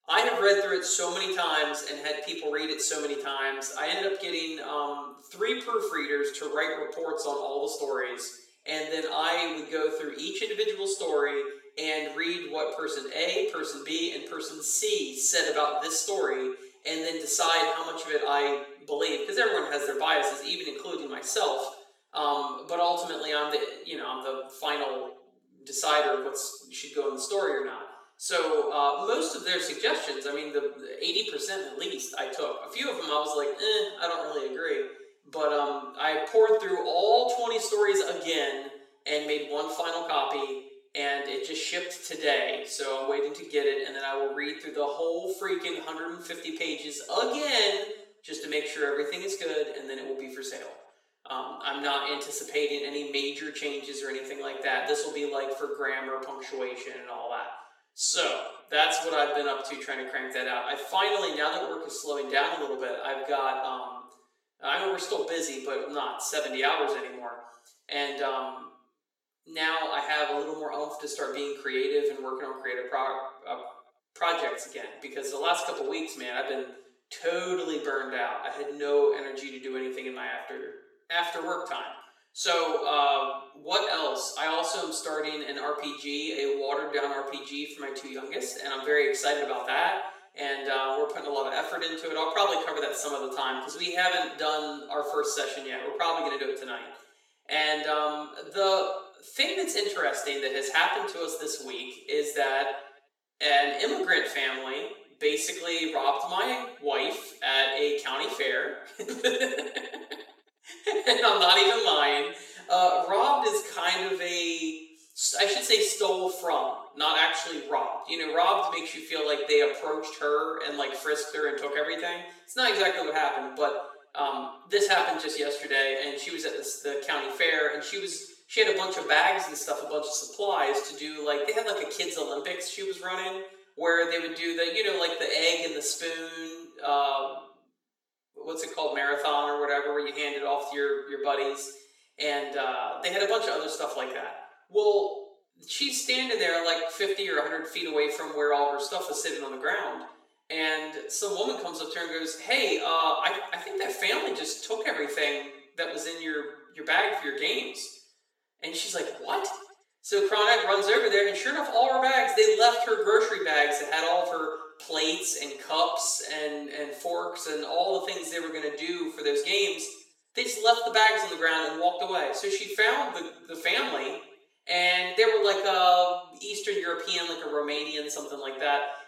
i have read through it so many times and had people read it so many times i ended up getting um, three proofreaders to write reports on all the stories and then i would go through each individual story and read what person a person b and person c said about this story and then decide how much of it i believe because everyone has their biases even including myself um, but ultimately i'm the you know i'm the final decider of what should go in the story or not so, uh, most of their suggestions, I mean, the, the 80% at least, I took. A few of them I was like, eh, I don't really agree. But um, I poured through all 20 stories again and made one final copy, and it just shipped today. So, I'm waiting to get it, and then I will read through the whole freaking 150 pages again just to make sure everything is good, and then it will be for sale. Um, I'm not anticipating any major changes or anything like that. This will be like for grammar, punctuation, and all that. So that's what I've been up to, trying to crank that out. I finally, now that work is slowing down a little bit, I've got. Um, I mean, we're still busy, but I'm not seventy hours anymore. And um, now I have a little more oomph to start being creative and working on creative pro- uh, projects again. Because the last couple weeks, man, I've been totally burned out. I had no energy to do anything in my after after work time. So, uh, what else? I also am starting an RPG, a watered down RPG for my two youngest, and I'm very excited about that. And um, we're putting a lot of effort into it. I'll probably cover that some of the time because we haven't done our first session yet. We're probably going to do it tonight. And um, the thing that's interesting that has happened to us this week is that an immigrant family basically robbed my wife at a county fair. and i'm not even lying uh robbed is kind of a i should say stole from not actually robbed you know robbed makes you feel like they approached her and like frisked her and took everything it's not exactly what happened but um this happened just yesterday and she was at the, the county fair and she was she had a bunch of bags and stuff a bunch of supplies to do like they had like a kids olympics she was running where they would do the you know like the egg and the spoon um What's it called, marathon or whatever, where you hand it off to your your buddies, and uh, they had a bunch of other stuff like that. Well, she's standing there like fifty or hundred feet away from where all her stuff was sitting on the ground, and some woman comes up to her and goes, "Hey, uh, I th- I think that family just took everything that was in your your bag for your games," and she's like, "What?" So Cronette runs over there, and sure enough, all her bags—they left her grocery bags that had all of her plates and cups and and forks and all the things they were gonna do for those games they just left the bags on the ground and walked away so she found the the family and they were like a uh, eastern european like a romanian something like that